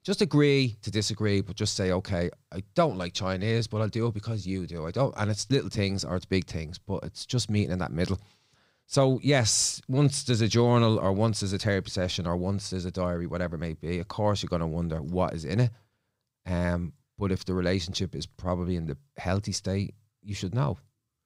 Just agree to disagree, but just say, okay, I don't like Chinese, but I'll do it because you do. I don't and it's little things or it's big things, but it's just meeting in that middle. So yes, once there's a journal or once there's a therapy session or once there's a diary, whatever it may be, of course you're gonna wonder what is in it. Um but if the relationship is probably in the healthy state, you should know.